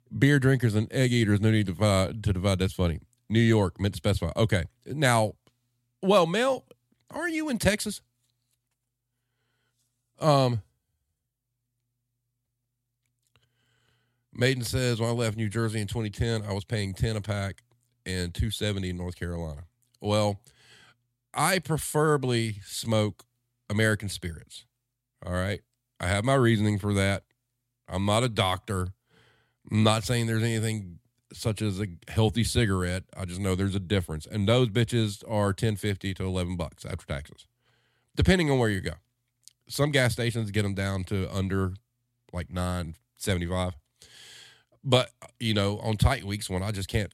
Beer drinkers and egg eaters, no need to divide, to divide. That's funny. New York meant to specify. Okay, now, well, Mel, are you in Texas? Um, Maiden says when I left New Jersey in 2010, I was paying 10 a pack and 270 in North Carolina. Well, I preferably smoke American spirits. All right, I have my reasoning for that. I'm not a doctor i'm not saying there's anything such as a healthy cigarette i just know there's a difference and those bitches are ten fifty to 11 bucks after taxes depending on where you go some gas stations get them down to under like 975 but you know on tight weeks when i just can't